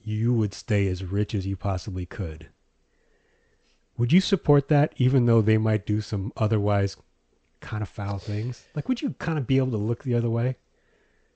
you would stay as rich as you possibly could would you support that even though they might do some otherwise kind of foul things like would you kind of be able to look the other way